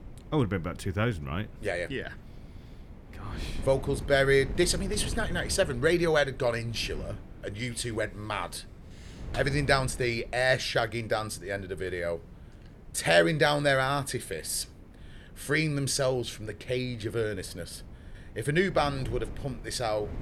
have been about 2000 right? yeah yeah yeah Gosh. Vocals buried. This, I mean, this was 1997. Radiohead had gone insular and you two went mad. Everything down to the air shagging dance at the end of the video, tearing down their artifice, freeing themselves from the cage of earnestness. If a new band would have pumped this out